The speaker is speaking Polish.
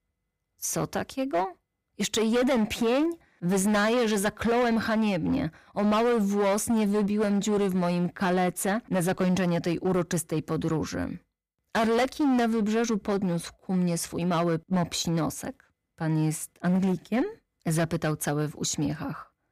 Co takiego? Jeszcze jeden pień? Wyznaje, że zakląłem haniebnie. O mały włos nie wybiłem dziury w moim kalece na zakończenie tej uroczystej podróży. Arlekin na wybrzeżu podniósł ku mnie swój mały mopsinosek. Pan jest Anglikiem? Zapytał cały w uśmiechach.